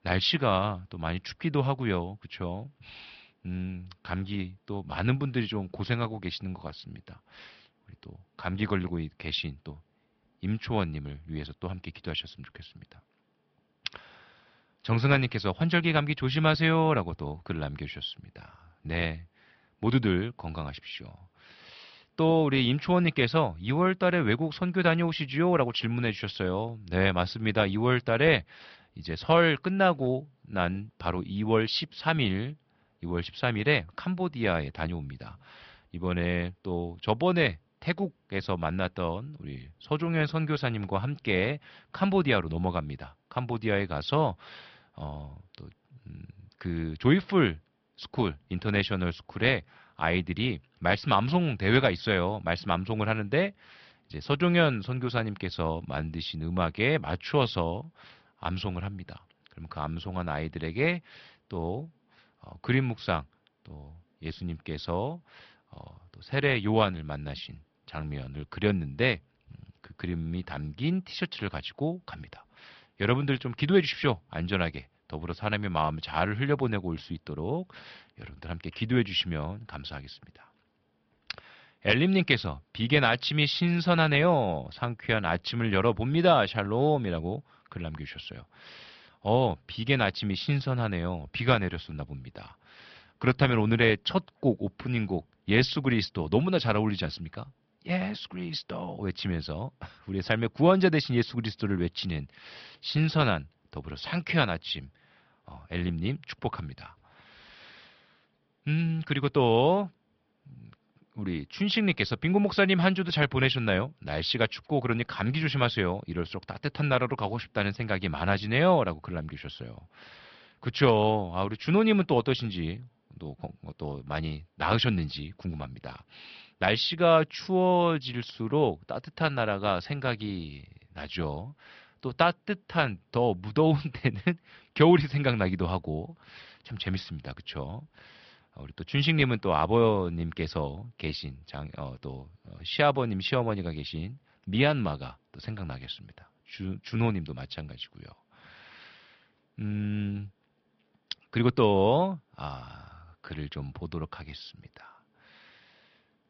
날씨가 또 많이 춥기도 하고요. 그쵸? 그렇죠? 음, 감기 또 많은 분들이 좀 고생하고 계시는 것 같습니다. 우리 또 감기 걸리고 계신 또 임초원님을 위해서 또 함께 기도하셨으면 좋겠습니다. 정승환님께서 환절기 감기 조심하세요 라고 또 글을 남겨주셨습니다. 네. 모두들 건강하십시오. 또 우리 임초원님께서 2월달에 외국 선교 다녀오시지요? 라고 질문해 주셨어요. 네, 맞습니다. 2월달에 이제 설 끝나고 난 바로 2월 13일, 2월 13일에 캄보디아에 다녀옵니다. 이번에 또 저번에 태국에서 만났던 우리 서종현 선교사님과 함께 캄보디아로 넘어갑니다. 캄보디아에 가서 또그 조이풀 스쿨 인터내셔널 스쿨에 아이들이 말씀 암송 대회가 있어요. 말씀 암송을 하는데 이제 서종현 선교사님께서 만드신 음악에 맞추어서 암송을 합니다. 그럼 그 암송한 아이들에게 또 어, 그림 묵상 또 예수님께서 어, 또 세례 요한을 만나신. 장면을 그렸는데, 그 그림이 담긴 티셔츠를 가지고 갑니다. 여러분들 좀 기도해 주십시오. 안전하게. 더불어 사람의 마음을 잘 흘려보내고 올수 있도록 여러분들 함께 기도해 주시면 감사하겠습니다. 엘림님께서, 비겐 아침이 신선하네요. 상쾌한 아침을 열어봅니다. 샬롬. 이라고 글 남겨주셨어요. 어, 비겐 아침이 신선하네요. 비가 내렸었나 봅니다. 그렇다면 오늘의 첫 곡, 오프닝 곡, 예수 그리스도 너무나 잘 어울리지 않습니까? 예수 그리스도 외치면서 우리의 삶의 구원자 대신 예수 그리스도를 외치는 신선한 더불어 상쾌한 아침 엘림님 어, 축복합니다. 음 그리고 또 우리 춘식님께서 빈고 목사님 한 주도 잘 보내셨나요? 날씨가 춥고 그러니 감기 조심하세요. 이럴수록 따뜻한 나라로 가고 싶다는 생각이 많아지네요.라고 글 남기셨어요. 그렇죠. 아, 우리 준호님은 또 어떠신지 또, 또 많이 나으셨는지 궁금합니다. 날씨가 추워질수록 따뜻한 나라가 생각이 나죠. 또 따뜻한 더 무더운 때는 겨울이 생각나기도 하고 참 재밌습니다. 그렇죠? 우리 또 준식 님은 또 아버님께서 계신 장어또 시아버님, 시어머니가 계신 미얀마가 또 생각나겠습니다. 준호 님도 마찬가지고요. 음. 그리고 또 아, 글을 좀 보도록 하겠습니다.